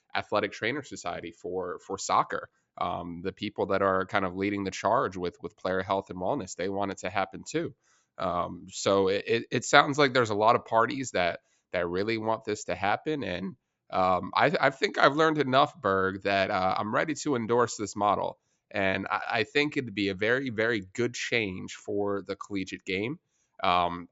Athletic Trainer Society for for soccer. Um, the people that are kind of leading the charge with with player health and wellness they want it to happen too um, so it, it it sounds like there's a lot of parties that that really want this to happen and um, i I think I've learned enough, Berg that uh, I'm ready to endorse this model and I, I think it'd be a very very good change for the collegiate game um